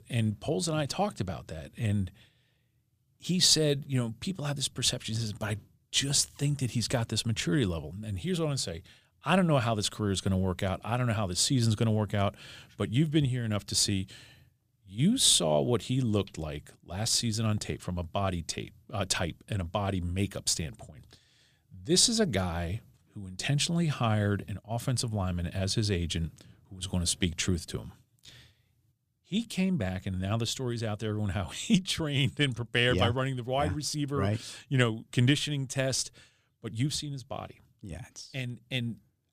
And Poles and I talked about that. And, he said, you know, people have this perception, but I just think that he's got this maturity level. And here's what I'm going to say I don't know how this career is going to work out. I don't know how this season is going to work out, but you've been here enough to see. You saw what he looked like last season on tape from a body tape, uh, type and a body makeup standpoint. This is a guy who intentionally hired an offensive lineman as his agent who was going to speak truth to him. He came back, and now the story's out there. Everyone how he trained and prepared yeah. by running the wide yeah. receiver, right. you know, conditioning test. But you've seen his body, Yes. And and